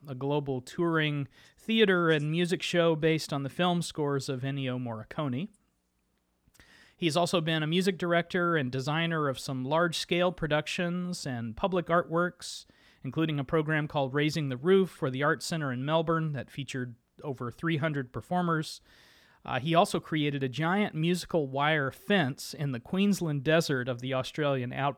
a global touring theater and music show based on the film scores of Ennio Morricone. He's also been a music director and designer of some large scale productions and public artworks, including a program called Raising the Roof for the Art Center in Melbourne that featured over 300 performers. Uh, he also created a giant musical wire fence in the Queensland desert of the Australian